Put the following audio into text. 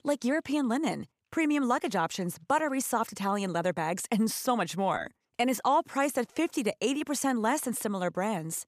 like European linen, premium luggage options, buttery soft Italian leather bags, and so much more. And is all priced at 50 to 80% less than similar brands.